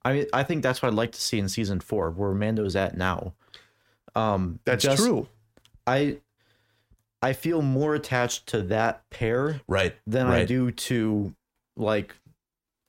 I mean, I think that's what I'd like to see in season four, where Mando's at now. Um, that's just, true. I I feel more attached to that pair right. than right. I do to like